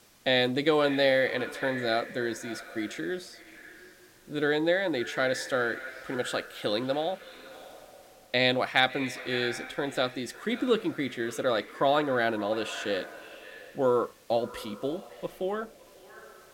and they go in there and it turns out there is these creatures that are in there and they try to start pretty much like killing them all and what happens is it turns out these creepy looking creatures that are like crawling around and all this shit were all people before